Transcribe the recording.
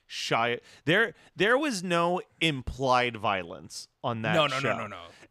shy. There, there was no implied violence on that. No, no, show. No, no, no, no.